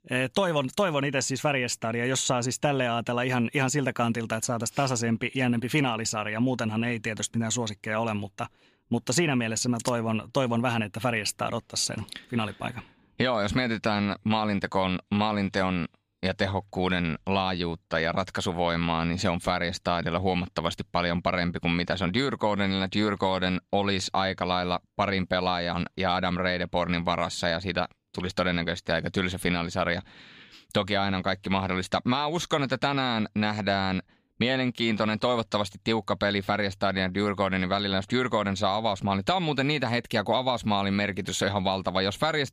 Toivon, toivon itse siis värjestään ja jos saa siis tälle ajatella ihan, ihan siltä kantilta, että saataisiin tasaisempi, jännempi finaalisarja. Muutenhan ei tietysti mitään suosikkeja ole, mutta, mutta siinä mielessä mä toivon, toivon vähän, että värjestää ottaisi sen finaalipaikan. Joo, jos mietitään maalintekon, maalinteon ja tehokkuuden laajuutta ja ratkaisuvoimaa, niin se on Färjestadilla huomattavasti paljon parempi kuin mitä se on Dyrkoudenilla. Dyrkouden olisi aika lailla parin pelaajan ja Adam Reidepornin varassa ja sitä... Tuli todennäköisesti aika tylsä finaalisarja. Toki aina on kaikki mahdollista. Mä uskon, että tänään nähdään mielenkiintoinen, toivottavasti tiukka peli Färjestadien ja Dürgårdenin välillä, jos Dürgården saa avausmaalin. Tämä on muuten niitä hetkiä, kun avausmaalin merkitys on ihan valtava. Jos